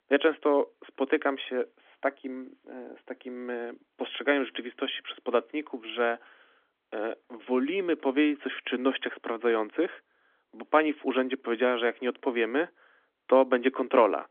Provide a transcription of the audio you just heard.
Ja często spotykam się z takim, z takim postrzeganiem rzeczywistości przez podatników, że wolimy powiedzieć coś w czynnościach sprawdzających, bo pani w urzędzie powiedziała, że jak nie odpowiemy, to będzie kontrola.